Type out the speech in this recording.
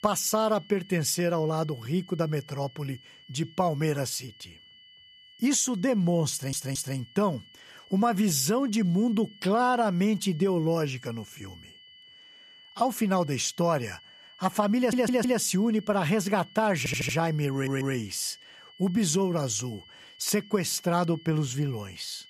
passar a pertencer ao lado rico da metrópole de Palmeira City. Isso demonstra, então, uma visão de mundo claramente ideológica no filme. Ao final da história, a família se une para resgatar Jaime Race, o besouro azul, sequestrado pelos vilões.